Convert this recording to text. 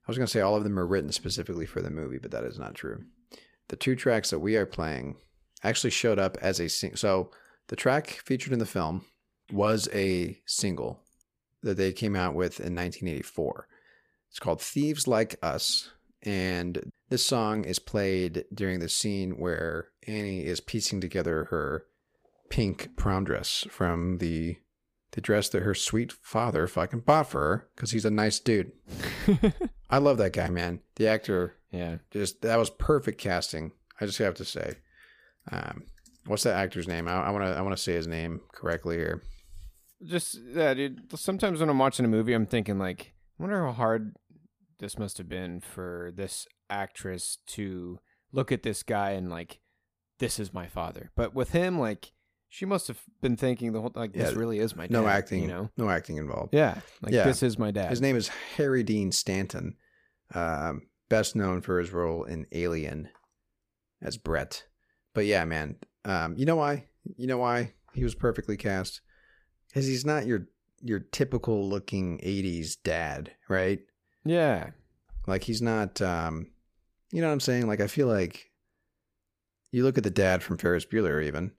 i was going to say all of them are written specifically for the movie but that is not true the two tracks that we are playing actually showed up as a so the track featured in the film was a single that they came out with in 1984. It's called "Thieves Like Us," and this song is played during the scene where Annie is piecing together her pink prom dress from the the dress that her sweet father fucking bought for her because he's a nice dude. I love that guy, man. The actor, yeah, just that was perfect casting. I just have to say, um, what's that actor's name? I want I want to say his name correctly here. Just that yeah, sometimes when I'm watching a movie, I'm thinking like, I wonder how hard this must have been for this actress to look at this guy and like, this is my father. But with him, like, she must have been thinking the whole like, yeah, this really is my no dad. Acting, you know, no acting involved. Yeah, like yeah. this is my dad. His name is Harry Dean Stanton, uh, best known for his role in Alien as Brett. But yeah, man, um, you know why? You know why he was perfectly cast. Is he's not your your typical looking 80s dad right yeah like he's not um you know what i'm saying like i feel like you look at the dad from ferris bueller even